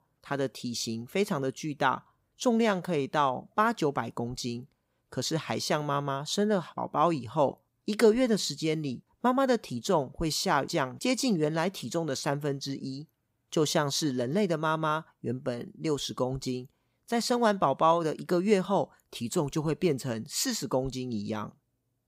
它的体型非常的巨大，重量可以到八九百公斤。可是海象妈妈生了宝宝以后，一个月的时间里，妈妈的体重会下降接近原来体重的三分之一。就像是人类的妈妈原本六十公斤，在生完宝宝的一个月后，体重就会变成四十公斤一样